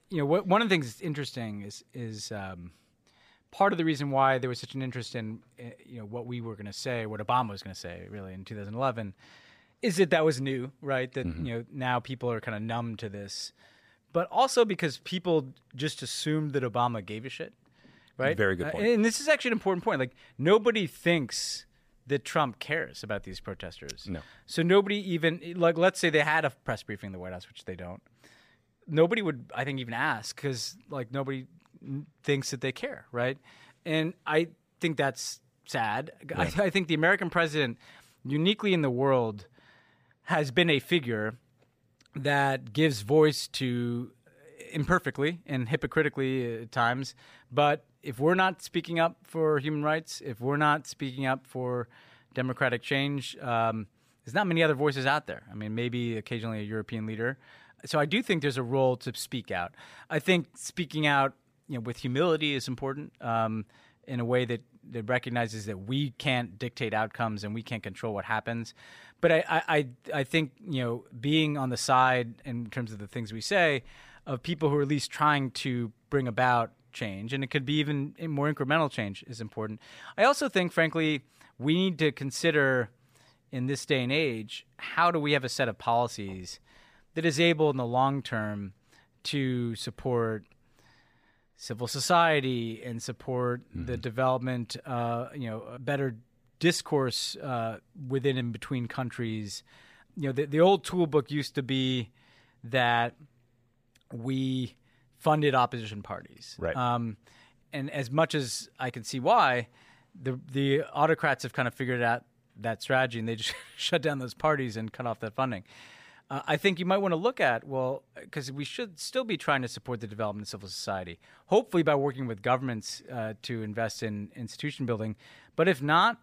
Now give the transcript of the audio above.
I, you know, wh- one of the things that's interesting is is um, Part of the reason why there was such an interest in, you know, what we were going to say, what Obama was going to say, really, in 2011, is that that was new, right? That, mm-hmm. you know, now people are kind of numb to this. But also because people just assumed that Obama gave a shit, right? Very good point. Uh, and this is actually an important point. Like, nobody thinks that Trump cares about these protesters. No. So nobody even – like, let's say they had a press briefing in the White House, which they don't. Nobody would, I think, even ask because, like, nobody – Thinks that they care, right? And I think that's sad. Right. I think the American president, uniquely in the world, has been a figure that gives voice to imperfectly and hypocritically at times. But if we're not speaking up for human rights, if we're not speaking up for democratic change, um, there's not many other voices out there. I mean, maybe occasionally a European leader. So I do think there's a role to speak out. I think speaking out you know, with humility is important, um, in a way that, that recognizes that we can't dictate outcomes and we can't control what happens. But I, I I think, you know, being on the side in terms of the things we say of people who are at least trying to bring about change and it could be even more incremental change is important. I also think, frankly, we need to consider in this day and age, how do we have a set of policies that is able in the long term to support civil society and support mm-hmm. the development uh you know a better discourse uh, within and between countries you know the the old tool book used to be that we funded opposition parties right. um, and as much as i can see why the the autocrats have kind of figured out that strategy and they just shut down those parties and cut off that funding I think you might want to look at, well, because we should still be trying to support the development of civil society, hopefully by working with governments uh, to invest in institution building. But if not,